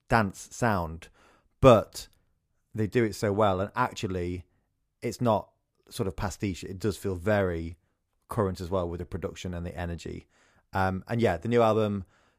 dance sound. But they do it so well. And actually, it's not sort of pastiche. It does feel very... Current as well with the production and the energy. Um, and yeah, the new album